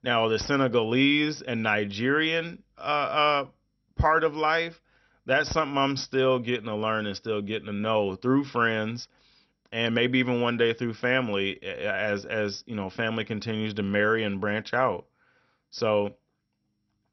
now the Senegalese and Nigerian uh, uh, part of life—that's something I'm still getting to learn and still getting to know through friends, and maybe even one day through family, as as you know, family continues to marry and branch out. So,